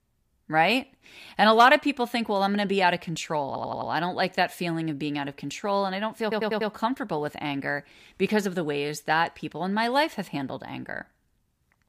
Right? And a lot of people think, well, I'm going to be out of control. I don't like that feeling of being out of control. And I don't feel comfortable with anger because of the ways that people in my life have handled anger